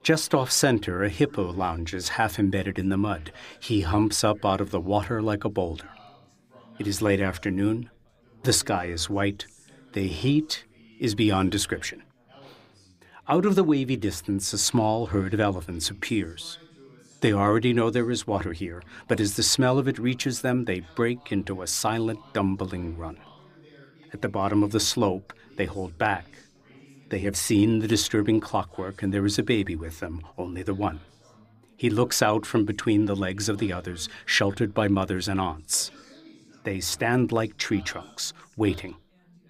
Just off center, a hippo lounges, half embedded in the mud. He humps up out of the water like a boulder. It is late afternoon. The sky is white. The heat is beyond description. Out of the wavy distance, a small herd of elephants appears. They already know there is water here, but as the smell of it reaches them, they break into a silent, dumbling run. At the bottom of the slope, they hold back. They have seen the disturbing clockwork, and there is a baby with them, only the one. He looks out from between the legs of the others, sheltered by mothers and aunts. They stand like tree trunks, waiting